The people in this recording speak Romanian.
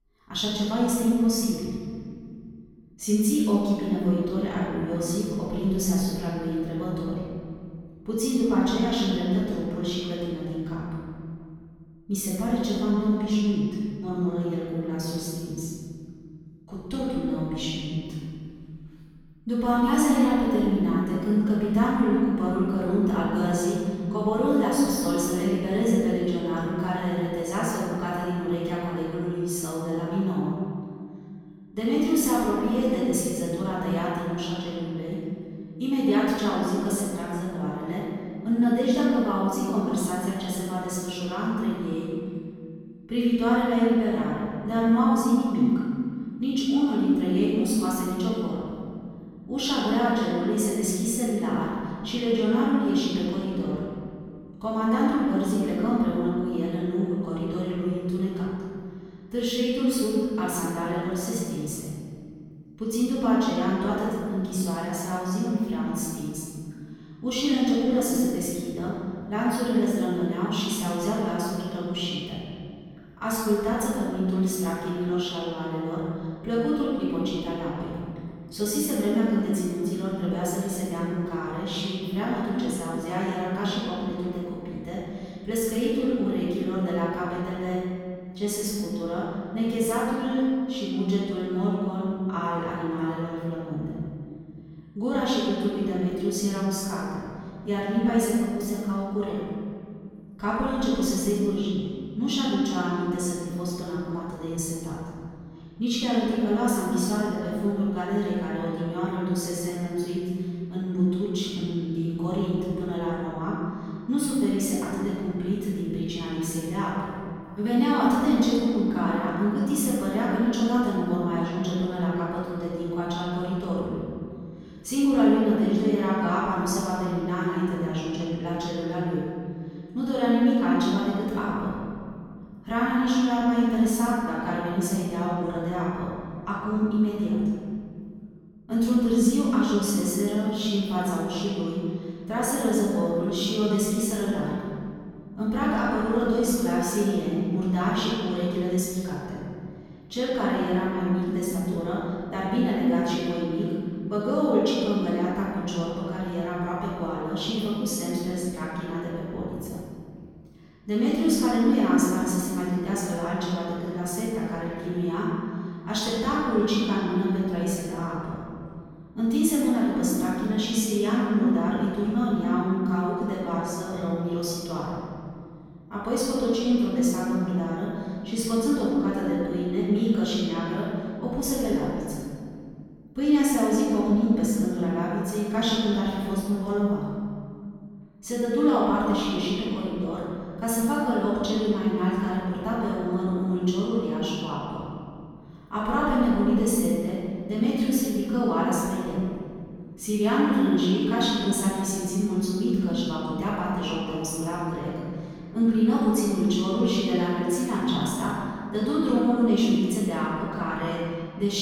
Așa ceva este imposibil. Simți ochii binevoitori ai lui Iosif oprindu-se asupra lui întrebători. Puțin după aceea își îndreptă trupul și clătină din cap. Mi se pare ceva neobișnuit, murmură el cu glasul stins. Cu totul neobișnuit. După amiaza era pe terminate, când capitanul cu părul cărunt al gărzii, coborând la subsol să le libereze pe legionarul care retezase o bucată din urechea colegului său de la Minoa. Demetriu se apropie de deschizătura tăiată în ușa celulei, imediat ce auzi că se trag zăvoarele, în nădejdea că va auzi conversația ce se va desfășura între ei, privitoare la eliberare, dar nu auzi nimic. Nici unul dintre ei nu scoase nicio vorbă. Ușa grea a celulei se deschise larg și legionarul ieși pe coridor. Comandantul gărzii plecă împreună cu el în lungul coridorului întunecat. Târșuitul surd al sandalelor se stinse. Puțin după aceea, în toată închisoarea se auzi un freamăt stins. Ușile începură să se deschidă, lanțurile zdrângăneau și se auzeau glasuri răgușite. Ascultați-cănitul strachinilor și aloalelor, plăcutul clipocit al apei. Sosise vremea când deținuților trebuia să li se dea mâncare și freamătul ce se auzea era ca și pocnetul de copite, plescăitul urechilor de la capetele ce se scutură, nechezatul și mugetul molcolm al animalelor flămânde. Gura și gâtul lui Demetrius erau uscate, iar limba îi se făcuse ca o curea. Capul începuse să-i vâjie. Nu și aducea aminte să fi fost până acum atât de însetat. Nici chiar în ticăloasa închisoare de pe fundul galerei, care odinioară îl dusese înlănțuit în butuci în, din Corint până la Roma, nu suferise atât de cumplit din pricina lipsei de apă. Veneau atât de încet cu mâncarea, încât i se părea că niciodată nu vor mai ajunge până la capătul de dincoace al coridorului. Singura lui nădejde era că apa nu se va termina înainte de a ajunge la celula lui. Nu dorea nimic altceva decât apă. Hrana nici nu l-ar mai interesa dacă ar veni să-i dea o gură de apă, acum imediat. Într-un târziu ajunseseră și în fața ușii lui, trase răzăvorul și o deschiseră larg. În prag apărură doi sclavi sirieni, murdari și cu urechile despicate. Cel care era mai mic de statură, dar bine legat și voinic, băgă o ulcică îngăleata cu ciorbă care era aproape goală și îi făcu semn spre strachina de pe poliță. Demetrius, care nu era în stare să se mai gândească la altceva decât la setea care îl chinuia, aștepta cu ulcica în mână pentru a-i se da apă. Întinse mâna după strachină și sirianul murdar îi turnă în ea un cauc de varză rău mirositoare. Apoi scotoci într-o desagă murdară și scoțând o bucată de pâine, mică și neagră, o puse pe laviță. Pâinea se auzi pocnind pe scândura laviței ca și când ar fi fost un bolovan se dădu la o parte și ieși pe coridor ca să facă loc celui mai înalt care purta pe umăr un ulcior uriaș cu apă. Aproape nebunit de sete, Demetrius ridică oala spre el. Sirianul rânji ca și când s-ar fi simțit mulțumit că își va putea bate joc de un sclav grec, înclină puțin ulciorul și de la înălțimea aceasta dădu drumul unei șuvițe de apă care,